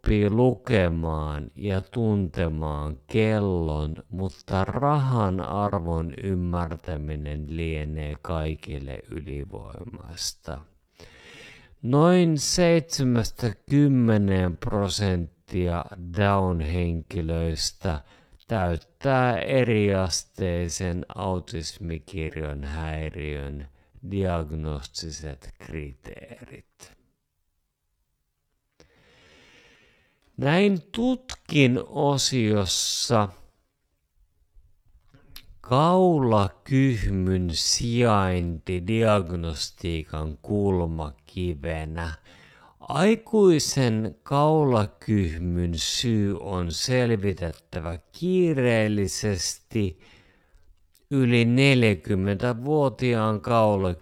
lukemaan ja tuntemaan kellon, mutta rahan arvon ymmärtäminen lienee kaikille ylivoimaista. Noin 70 prosenttia down-henkilöistä täyttää eriasteisen autismikirjon häiriön diagnostiset kriteerit. Näin tutkin osiossa kaulakyhmyn sijainti diagnostiikan kulmakivenä. Aikuisen kaulakyhmyn syy on selvitettävä kiireellisesti. Yli 40-vuotiaan